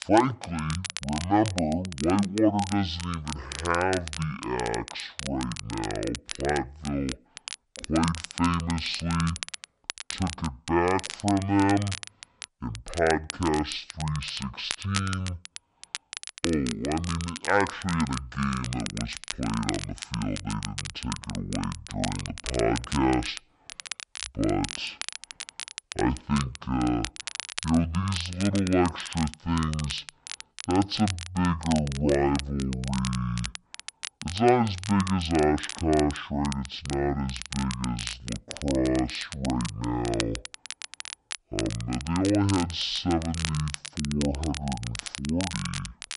remember whitewater doesn't even have the ax right now Platville quite famously took it back from them in podcast 316 oh i mean actually in a game that was played on the field they didn't take it away during the podcast but i think uh, you know these little extra things that's a bigger rivalry it's not as big as oshkosh right it's not as big as lacrosse right now um, they only had 7440